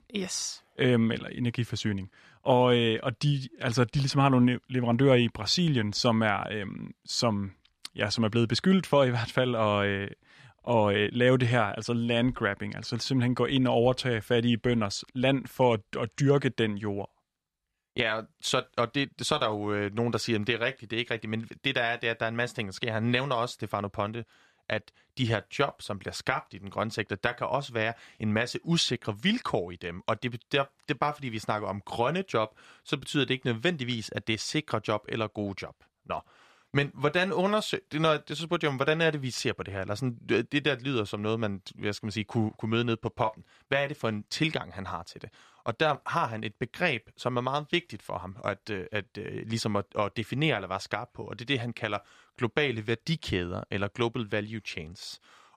Yes. Øh, eller energiforsyning. Og, øh, og de, altså, de ligesom har nogle leverandører i Brasilien, som er, øh, som, ja, som, er blevet beskyldt for i hvert fald at, øh, øh, lave det her altså landgrabbing. Altså simpelthen gå ind og overtage fattige bønders land for at, at dyrke den jord. Ja, så, og det, så er der jo øh, nogen, der siger, at det er rigtigt, det er ikke rigtigt, men det der er, det er, at der er en masse ting, der sker. Han nævner også Stefano Ponte, at de her job, som bliver skabt i den grønne sektor, der kan også være en masse usikre vilkår i dem. Og det, det, det, er, bare fordi, vi snakker om grønne job, så betyder det ikke nødvendigvis, at det er sikre job eller gode job. Nå. Men hvordan undersøger det? Når, jeg, det er så spurgte jeg, om, hvordan er det, vi ser på det her? Eller sådan, det der lyder som noget, man, jeg skal sige, kunne, kunne møde ned på poppen. Hvad er det for en tilgang, han har til det? Og der har han et begreb, som er meget vigtigt for ham at, at, at, ligesom at, at definere eller være skarp på. Og det er det, han kalder globale værdikæder eller global value chains.